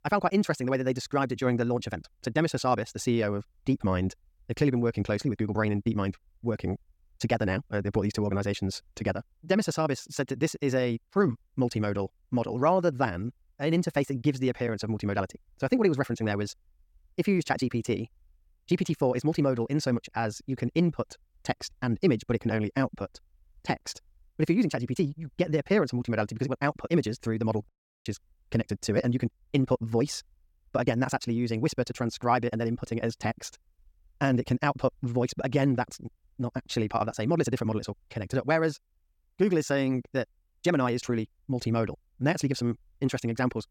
I found quite interesting the way that they described it during the launch event. So Demis Hassabis the CEO of DeepMind they've clearly been working closely with Google Brain and DeepMind working Together now. Uh, they've brought these two organizations together. Demis Asabis said that this is a true multimodal model rather than an interface that gives the appearance of multimodality. So I think what he was referencing there was if you use ChatGPT, GPT 4 is multimodal in so much as you can input text and image, but it can only output text. But if you're using ChatGPT, you get the appearance of multimodality because it will output images through the model DALI, which is connected to it. And you can input voice. But again, that's actually using Whisper to transcribe it and then inputting it as text. And it can output voice. But again, that's not actually part of that same model. It's a different model. It's all connected up. Whereas Google is saying that Gemini is truly. Multimodal. And they actually give some interesting examples